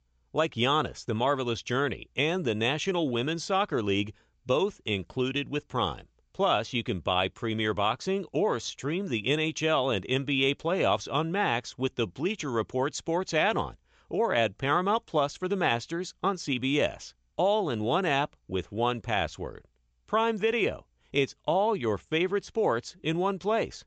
like Giannis the Marvelous Journey and the National Women's Soccer League, both included with Prime. Plus, you can buy Premier Boxing or stream the NHL and NBA playoffs on Max with the Bleacher Report Sports add-on, or add Paramount Plus for the Masters on CBS. All in one app with one password. Prime Video. It's all your favorite sports in one place.